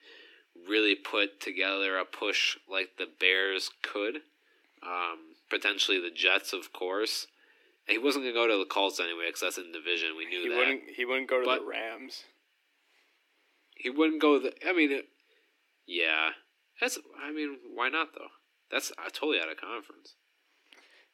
really put together a push like the Bears could. Um, potentially the Jets, of course. He wasn't going to go to the Colts anyway because that's in the division. We knew he that. Wouldn't, he wouldn't go but to the Rams. He wouldn't go the. I mean, it, yeah. That's, I mean, why not, though? that's I totally out of conference